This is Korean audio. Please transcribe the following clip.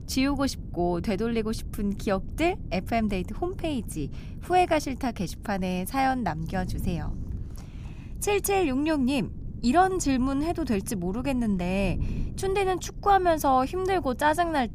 지우고 싶고 되돌리고 싶은 기억들, FM데이트 홈페이지, 후회가 싫다 게시판에 사연 남겨주세요. 7766님, 이런 질문 해도 될지 모르겠는데, 춘대는 축구하면서 힘들고 짜증날